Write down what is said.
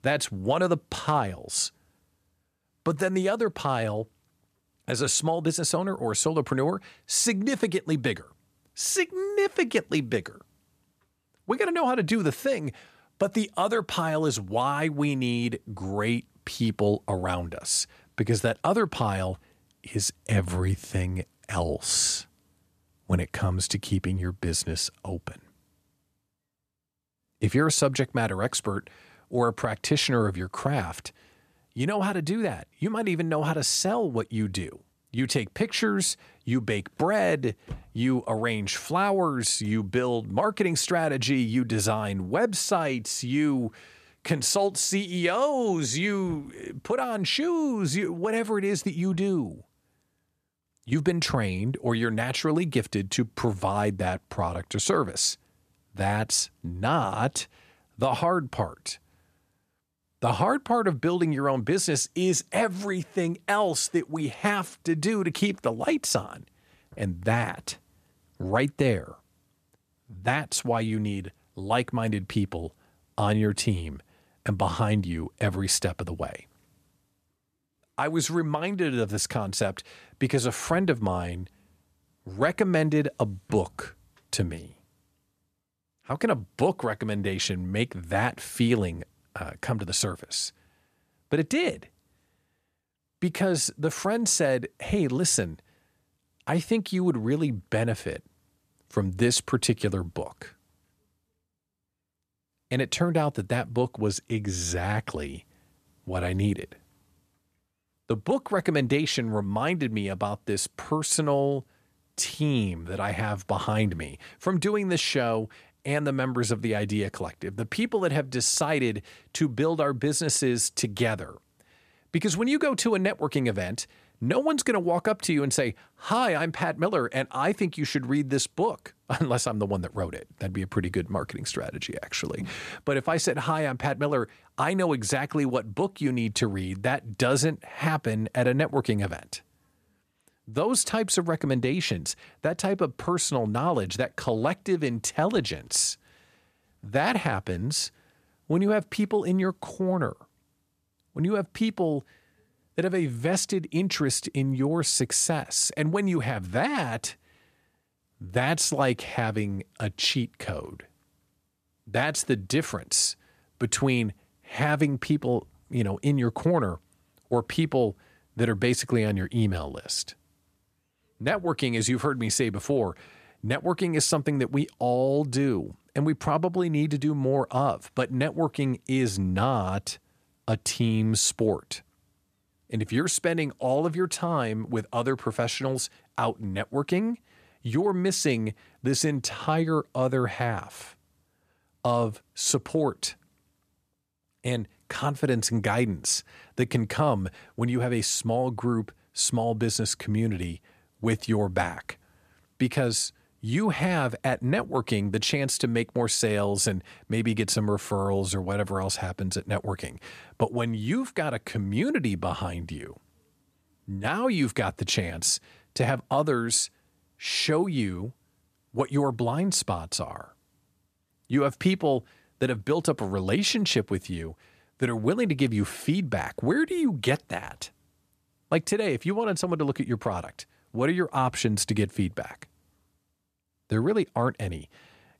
That's one of the piles. But then the other pile, as a small business owner or a solopreneur, significantly bigger. Significantly bigger. We got to know how to do the thing. But the other pile is why we need great people around us. Because that other pile is everything else when it comes to keeping your business open. If you're a subject matter expert or a practitioner of your craft, you know how to do that. You might even know how to sell what you do. You take pictures, you bake bread, you arrange flowers, you build marketing strategy, you design websites, you. Consult CEOs, you put on shoes, you, whatever it is that you do. You've been trained or you're naturally gifted to provide that product or service. That's not the hard part. The hard part of building your own business is everything else that we have to do to keep the lights on. And that, right there, that's why you need like minded people on your team. And behind you every step of the way. I was reminded of this concept because a friend of mine recommended a book to me. How can a book recommendation make that feeling uh, come to the surface? But it did, because the friend said, Hey, listen, I think you would really benefit from this particular book. And it turned out that that book was exactly what I needed. The book recommendation reminded me about this personal team that I have behind me from doing this show and the members of the Idea Collective, the people that have decided to build our businesses together. Because when you go to a networking event, no one's going to walk up to you and say, Hi, I'm Pat Miller, and I think you should read this book, unless I'm the one that wrote it. That'd be a pretty good marketing strategy, actually. But if I said, Hi, I'm Pat Miller, I know exactly what book you need to read. That doesn't happen at a networking event. Those types of recommendations, that type of personal knowledge, that collective intelligence, that happens when you have people in your corner, when you have people that have a vested interest in your success and when you have that that's like having a cheat code that's the difference between having people you know in your corner or people that are basically on your email list networking as you've heard me say before networking is something that we all do and we probably need to do more of but networking is not a team sport and if you're spending all of your time with other professionals out networking, you're missing this entire other half of support and confidence and guidance that can come when you have a small group, small business community with your back. Because you have at networking the chance to make more sales and maybe get some referrals or whatever else happens at networking. But when you've got a community behind you, now you've got the chance to have others show you what your blind spots are. You have people that have built up a relationship with you that are willing to give you feedback. Where do you get that? Like today, if you wanted someone to look at your product, what are your options to get feedback? There really aren't any.